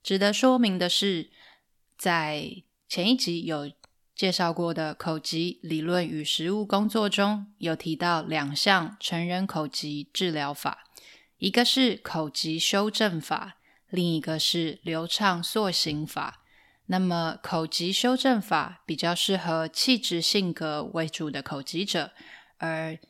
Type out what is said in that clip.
值得说明的是，在前一集有。介绍过的口籍理论与实务工作中有提到两项成人口籍治疗法，一个是口籍修正法，另一个是流畅塑形法。那么口籍修正法比较适合气质性格为主的口疾者，而